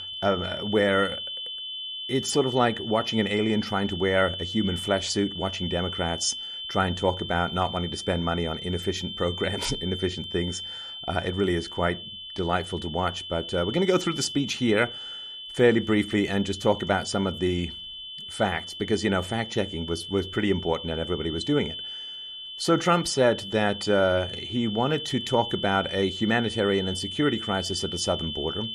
uh, where it's sort of like watching an alien trying to wear a human flesh suit, watching Democrats try and talk about not wanting to spend money on inefficient programs, inefficient things. Uh, it really is quite delightful to watch but uh, we're going to go through the speech here fairly briefly and just talk about some of the facts because you know fact checking was was pretty important and everybody was doing it so trump said that uh, he wanted to talk about a humanitarian and security crisis at the southern border